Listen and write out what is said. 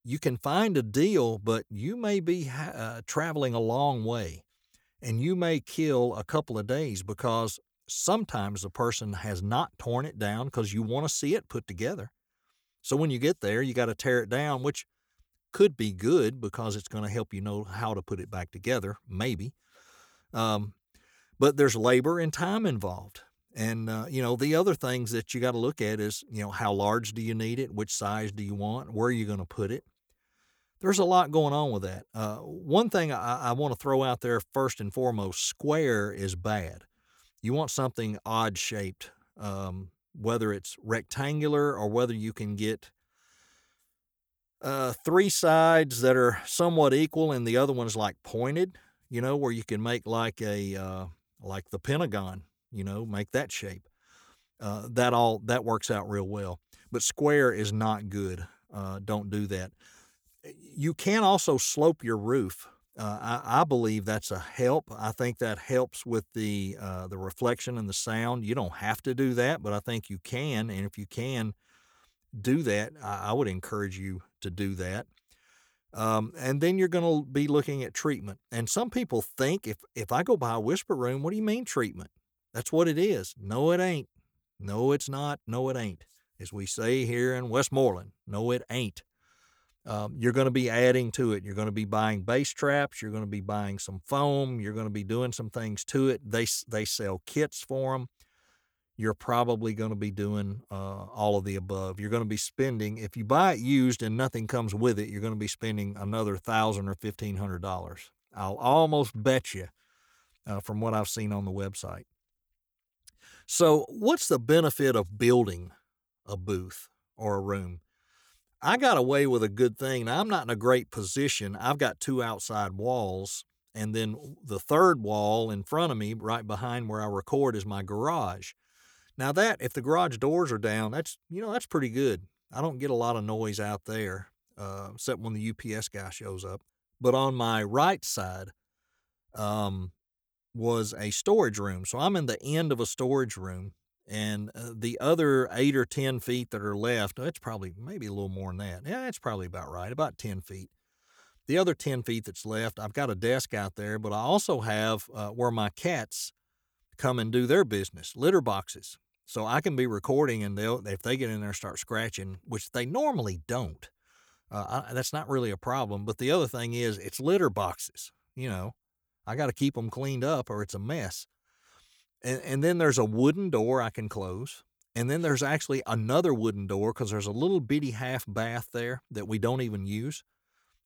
you can find a deal but you may be uh, traveling a long way and you may kill a couple of days because sometimes the person has not torn it down because you want to see it put together so when you get there you got to tear it down which could be good because it's going to help you know how to put it back together maybe um, but there's labor and time involved and uh, you know the other things that you got to look at is you know how large do you need it which size do you want where are you going to put it there's a lot going on with that. Uh, one thing I, I want to throw out there first and foremost, square is bad. You want something odd shaped, um, whether it's rectangular or whether you can get uh, three sides that are somewhat equal and the other one is like pointed, you know, where you can make like a uh, like the Pentagon, you know, make that shape. Uh, that all that works out real well. But square is not good. Uh, don't do that you can also slope your roof uh, I, I believe that's a help i think that helps with the uh, the reflection and the sound you don't have to do that but i think you can and if you can do that i, I would encourage you to do that um, and then you're going to be looking at treatment and some people think if if i go by a whisper room what do you mean treatment that's what it is no it ain't no it's not no it ain't as we say here in westmoreland no it ain't um, you're going to be adding to it. You're going to be buying base traps. You're going to be buying some foam. You're going to be doing some things to it. They they sell kits for them. You're probably going to be doing uh, all of the above. You're going to be spending. If you buy it used and nothing comes with it, you're going to be spending another thousand or fifteen hundred dollars. I'll almost bet you, uh, from what I've seen on the website. So what's the benefit of building a booth or a room? I got away with a good thing. I'm not in a great position. I've got two outside walls, and then the third wall in front of me, right behind where I record, is my garage. Now that, if the garage doors are down, that's you know that's pretty good. I don't get a lot of noise out there, uh, except when the UPS guy shows up. But on my right side, um, was a storage room. So I'm in the end of a storage room. And uh, the other eight or ten feet that are left, oh, it's probably maybe a little more than that. Yeah, it's probably about right, about 10 feet. The other 10 feet that's left, I've got a desk out there, but I also have uh, where my cats come and do their business, litter boxes. So I can be recording and they'll if they get in there, start scratching, which they normally don't. Uh, I, that's not really a problem. But the other thing is it's litter boxes, you know, I got to keep them cleaned up or it's a mess. And then there's a wooden door I can close. And then there's actually another wooden door because there's a little bitty half bath there that we don't even use.